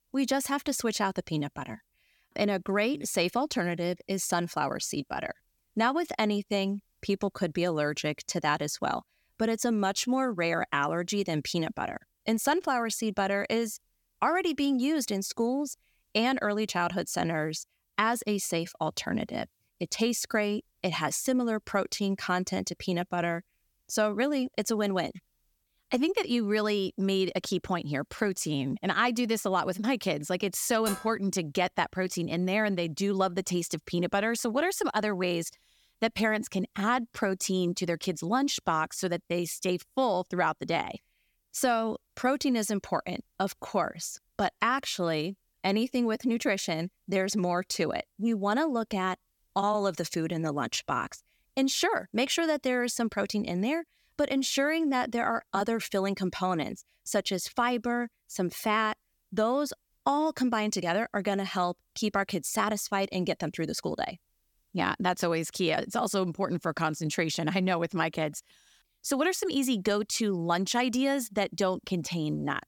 We just have to switch out the peanut butter. And a great, safe alternative is sunflower seed butter. Now, with anything, people could be allergic to that as well. But it's a much more rare allergy than peanut butter. And sunflower seed butter is already being used in schools. And early childhood centers as a safe alternative. It tastes great. It has similar protein content to peanut butter. So, really, it's a win win. I think that you really made a key point here protein. And I do this a lot with my kids. Like, it's so important to get that protein in there, and they do love the taste of peanut butter. So, what are some other ways that parents can add protein to their kids' lunchbox so that they stay full throughout the day? So, protein is important, of course, but actually, Anything with nutrition, there's more to it. We wanna look at all of the food in the lunch box. And sure, make sure that there is some protein in there, but ensuring that there are other filling components, such as fiber, some fat, those all combined together are gonna help keep our kids satisfied and get them through the school day. Yeah, that's always key. It's also important for concentration, I know with my kids. So what are some easy go-to lunch ideas that don't contain